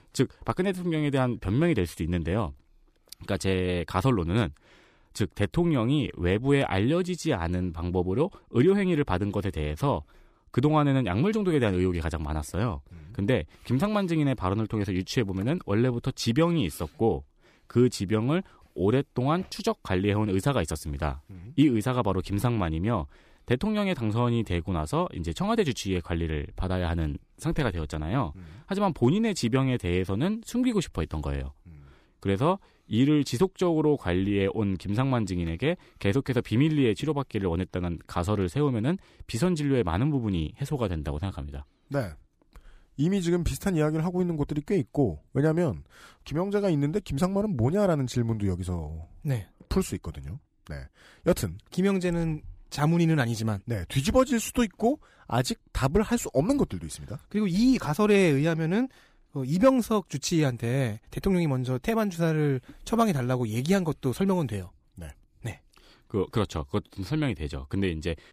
즉 박근혜 대통령에 대한 변명이 될 수도 있는데요. 그러니까 제 가설로는 즉 대통령이 외부에 알려지지 않은 방법으로 의료행위를 받은 것에 대해서. 그동안에는 약물 중독에 대한 의혹이 가장 많았어요 근데 김상만 증인의 발언을 통해서 유추해 보면은 원래부터 지병이 있었고 그 지병을 오랫동안 추적 관리해온 의사가 있었습니다 이 의사가 바로 김상만이며 대통령의 당선이 되고 나서 이제 청와대 주치의의 관리를 받아야 하는 상태가 되었잖아요 하지만 본인의 지병에 대해서는 숨기고 싶어 했던 거예요. 그래서 이를 지속적으로 관리해 온 김상만 증인에게 계속해서 비밀리에 치료받기를 원했다는 가설을 세우면은 비선진료의 많은 부분이 해소가 된다고 생각합니다. 네. 이미 지금 비슷한 이야기를 하고 있는 것들이꽤 있고 왜냐하면 김영재가 있는데 김상만은 뭐냐라는 질문도 여기서 네풀수 있거든요. 네. 여튼 김영재는 자문인은 아니지만 네 뒤집어질 수도 있고 아직 답을 할수 없는 것들도 있습니다. 그리고 이 가설에 의하면은. 이병석 주치한테 의 대통령이 먼저 태만 주사를 처방해 달라고 얘기한 것도 설명은 돼요. 네. 네. 그, 그렇죠. 그것도 설명이 되죠. 근데 이제